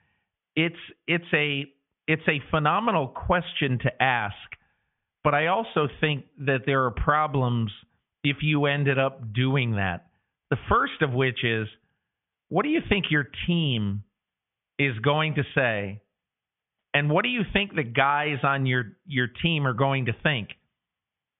it's it's a it's a phenomenal question to ask, but I also think that there are problems if you ended up doing that. The first of which is what do you think your team is going to say? And what do you think the guys on your, your team are going to think